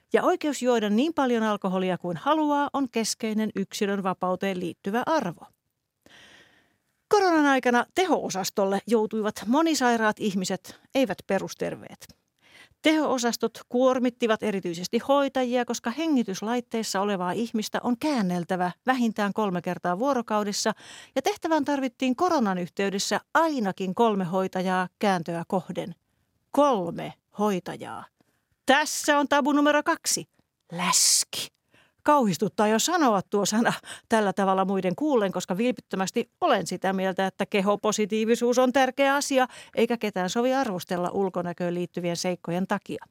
ja oikeus juoda niin paljon alkoholia kuin haluaa on keskeinen yksilön vapauteen liittyvä arvo. Koronan aikana tehoosastolle joutuivat monisairaat ihmiset, eivät perusterveet. Tehoosastot kuormittivat erityisesti hoitajia, koska hengityslaitteessa olevaa ihmistä on käänneltävä vähintään kolme kertaa vuorokaudessa ja tehtävän tarvittiin koronan yhteydessä ainakin kolme hoitajaa kääntöä kohden. Kolme hoitajaa. Tässä on tabu numero kaksi. Läski kauhistuttaa jo sanoa tuo sana tällä tavalla muiden kuulen, koska vilpittömästi olen sitä mieltä, että ch-positiivisuus on tärkeä asia, eikä ketään sovi arvostella ulkonäköön liittyvien seikkojen takia.